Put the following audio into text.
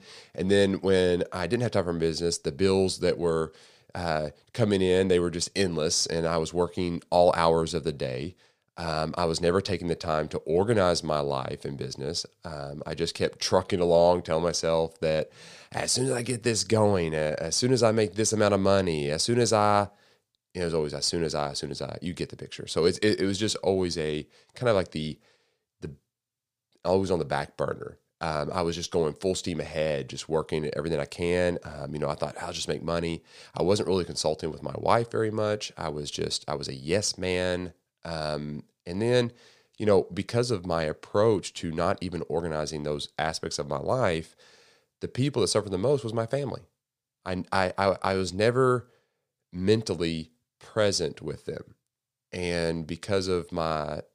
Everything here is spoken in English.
and then when I didn't have time for my business the bills that were uh, coming in they were just endless and I was working all hours of the day um, I was never taking the time to organize my life in business um, I just kept trucking along telling myself that as soon as I get this going uh, as soon as I make this amount of money as soon as I you know, it was always as soon as I as soon as I you get the picture so it, it, it was just always a kind of like the Always on the back burner. Um, I was just going full steam ahead, just working everything I can. Um, you know, I thought I'll just make money. I wasn't really consulting with my wife very much. I was just, I was a yes man. Um, and then, you know, because of my approach to not even organizing those aspects of my life, the people that suffered the most was my family. I, I, I was never mentally present with them. And because of my